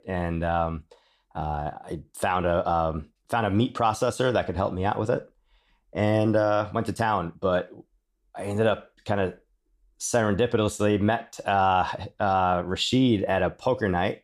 and um, uh, I found a um, found a meat processor that could help me out with it, and uh, went to town. But I ended up kind of serendipitously met uh, uh, Rashid at a poker night